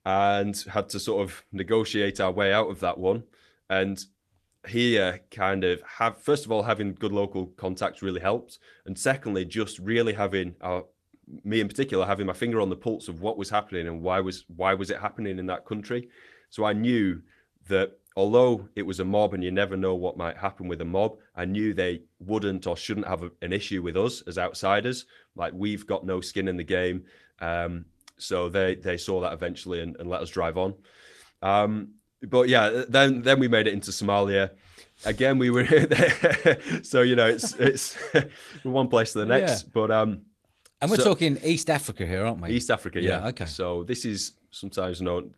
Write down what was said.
and had to sort of negotiate our way out of that one. And here, kind of have first of all having good local contacts really helped, and secondly just really having our, me in particular having my finger on the pulse of what was happening and why was why was it happening in that country. So I knew that. Although it was a mob, and you never know what might happen with a mob, I knew they wouldn't or shouldn't have a, an issue with us as outsiders. Like we've got no skin in the game, um, so they, they saw that eventually and, and let us drive on. Um, but yeah, then then we made it into Somalia. Again, we were there. so you know it's it's from one place to the next. Yeah. But um, and we're so, talking East Africa here, aren't we? East Africa, yeah. yeah okay. So this is sometimes known